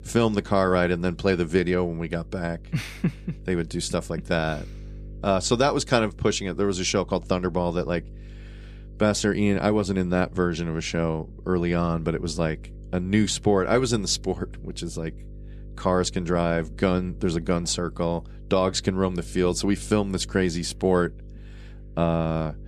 film the car ride and then play the video when we got back they would do stuff like that uh, so that was kind of pushing it there was a show called thunderball that like Besser Ian, I wasn't in that version of a show early on, but it was like a new sport. I was in the sport, which is like cars can drive, gun there's a gun circle, dogs can roam the field. So we filmed this crazy sport, uh